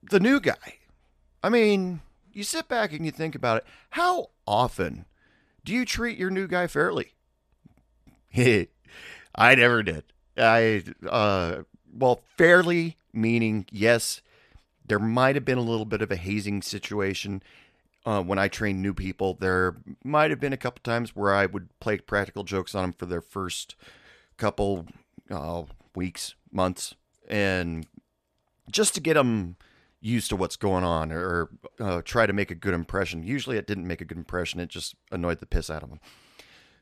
the new guy, I mean, you sit back and you think about it. How often do you treat your new guy fairly? I never did. I, uh, well, fairly meaning yes, there might have been a little bit of a hazing situation. Uh, when I trained new people, there might have been a couple times where I would play practical jokes on them for their first couple, uh, weeks, months, and just to get them used to what's going on or uh, try to make a good impression. Usually it didn't make a good impression, it just annoyed the piss out of them.